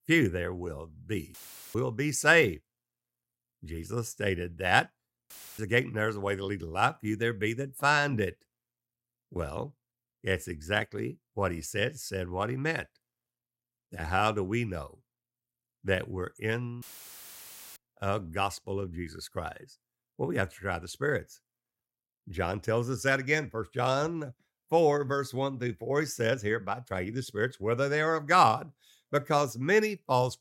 Few there will be will be saved. Jesus stated that as the gate and there's a way to lead the life, few there be that find it. Well, it's exactly what he said, said what he meant. Now, how do we know that we're in of gospel of Jesus Christ? Well, we have to try the spirits. John tells us that again, 1 John 4, verse 1 through 4. He says, Hereby try ye the spirits, whether they are of God, because many false